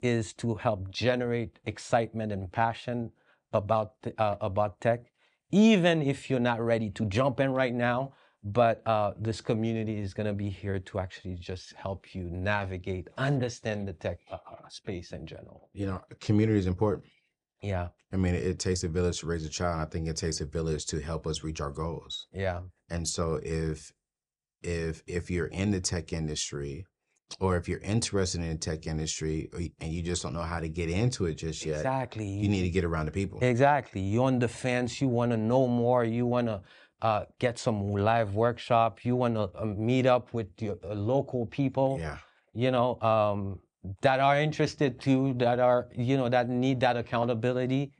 is to help generate excitement and passion about, uh, about tech, even if you're not ready to jump in right now. but uh, this community is going to be here to actually just help you navigate, understand the tech uh, space in general. you know, community is important yeah i mean it, it takes a village to raise a child i think it takes a village to help us reach our goals yeah and so if if if you're in the tech industry or if you're interested in the tech industry and you just don't know how to get into it just yet exactly you need to get around the people exactly you're on the fence you want to know more you want to uh, get some live workshop you want to uh, meet up with your uh, local people yeah you know um that are interested too, that are, you know, that need that accountability.